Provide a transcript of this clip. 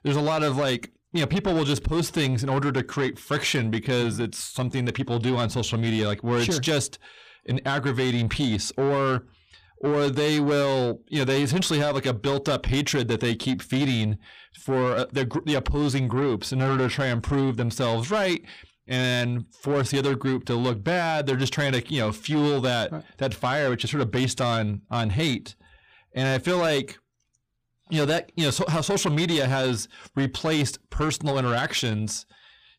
there's a lot of like you know people will just post things in order to create friction because it's something that people do on social media like where sure. it's just an aggravating piece or or they will you know they essentially have like a built up hatred that they keep feeding for their the opposing groups in order to try and prove themselves right and force the other group to look bad they're just trying to you know fuel that right. that fire which is sort of based on on hate and i feel like you know that you know so how social media has replaced personal interactions